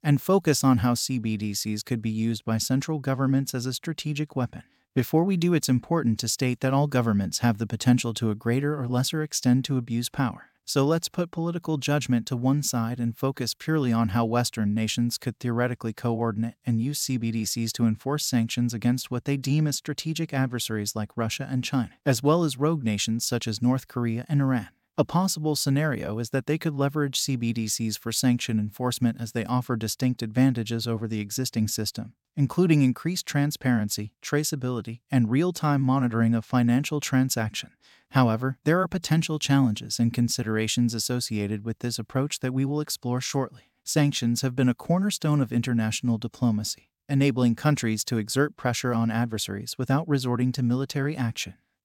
and focus on how CBDCs could be used by central governments as a strategic weapon. Before we do, it's important to state that all governments have the potential to a greater or lesser extent to abuse power. So let's put political judgment to one side and focus purely on how Western nations could theoretically coordinate and use CBDCs to enforce sanctions against what they deem as strategic adversaries like Russia and China, as well as rogue nations such as North Korea and Iran. A possible scenario is that they could leverage CBDCs for sanction enforcement as they offer distinct advantages over the existing system, including increased transparency, traceability, and real time monitoring of financial transactions. However, there are potential challenges and considerations associated with this approach that we will explore shortly. Sanctions have been a cornerstone of international diplomacy, enabling countries to exert pressure on adversaries without resorting to military action.